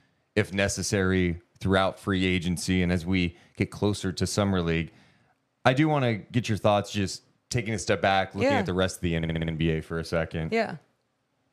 if necessary throughout free agency. And as we get closer to Summer League, I do want to get your thoughts just taking a step back, looking yeah. at the rest of the NBA for a second. Yeah.